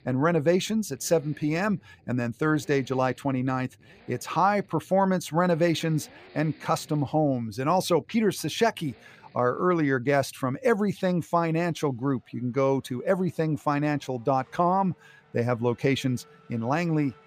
and renovations at 7 p.m. And then Thursday, July 29th, it's high performance renovations and custom homes. And also, Peter Sasheki our earlier guest from Everything Financial Group. You can go to everythingfinancial.com. They have locations in Langley,